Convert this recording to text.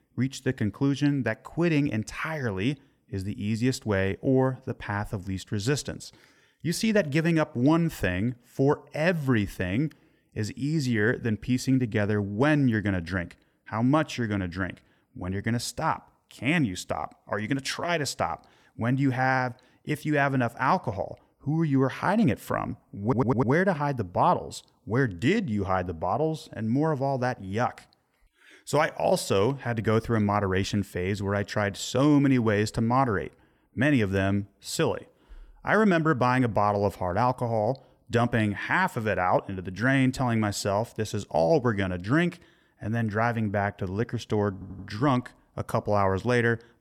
reach the conclusion that quitting entirely. Is the easiest way or the path of least resistance. You see that giving up one thing for everything is easier than piecing together when you're gonna drink, how much you're gonna drink, when you're gonna stop, can you stop? Are you gonna try to stop? When do you have, if you have enough alcohol, who you are hiding it from, where to hide the bottles, where did you hide the bottles, and more of all that yuck. So I also had to go through a moderation phase where I tried so many ways to moderate. Many of them silly. I remember buying a bottle of hard alcohol, dumping half of it out into the drain, telling myself, this is all we're going to drink, and then driving back to the liquor store drunk a couple hours later,